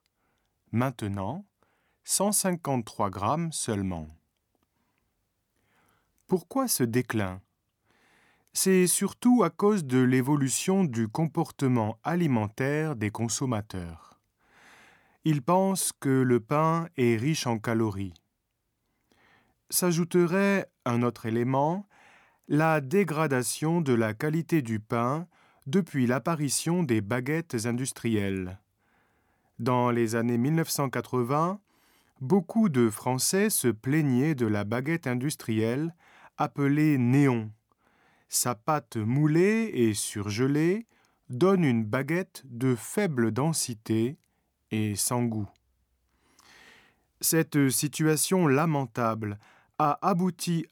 Maintenant, 153 grammes seulement. Pourquoi ce déclin C'est surtout à cause de l'évolution du comportement alimentaire des consommateurs. Ils pensent que le pain est riche en calories. S'ajouterait un autre élément la dégradation de la qualité du pain depuis l'apparition des baguettes industrielles. Dans les années 1980, Beaucoup de Français se plaignaient de la baguette industrielle appelée néon. Sa pâte moulée et surgelée donne une baguette de faible densité et sans goût. Cette situation lamentable a abouti